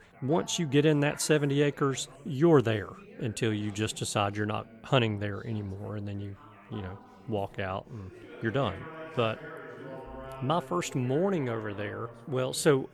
once you get in that 70 acres, you're there. Until you just decide you're not hunting there anymore. And then you, you know, walk out and you're done. But my first morning over there, well, so